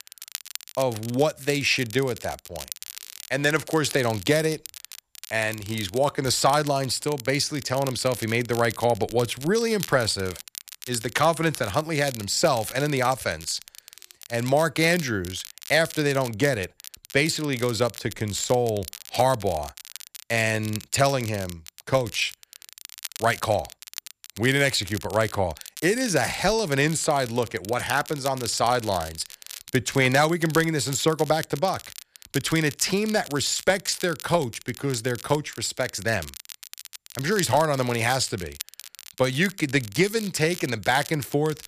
of what they should do at that point. And then, of course, they don't get it. And he's walking the sidelines, still basically telling himself he made the right call. But what's really impressive is the confidence that Huntley had in himself and in the offense. And Mark Andrews, after they don't get it, basically goes up to console Harbaugh and telling him, Coach, Right call. We didn't execute, but right call. It is a hell of an inside look at what happens on the sidelines between now we can bring this in circle back to Buck. Between a team that respects their coach because their coach respects them. I'm sure he's hard on them when he has to be. But you the give and take and the back and forth